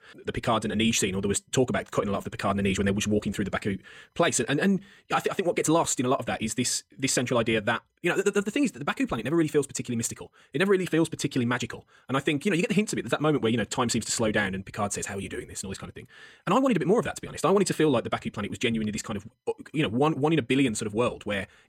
the Picard and Anish scene, or there was talk about cutting a lot of the Picard and Anish when they were just walking through the Baku place. And and, and I think I think what gets lost in a lot of that is this this central idea that. You know the, the the thing is that the Baku planet never really feels particularly mystical. It never really feels particularly magical. And I think you know you get the hint of it—that that moment where you know time seems to slow down and Picard says, "How are you doing this?" and all this kind of thing. And I wanted a bit more of that, to be honest. I wanted to feel like the Baku planet was genuinely this kind of, you know, one one in a billion sort of world where